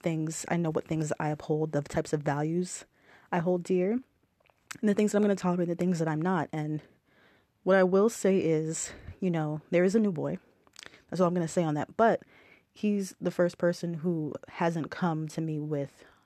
things I know what things I uphold, the types of values I hold dear and the things that I'm going to tolerate, the things that I'm not and what I will say is, you know, there is a new boy that's so all I'm gonna say on that. But he's the first person who hasn't come to me with,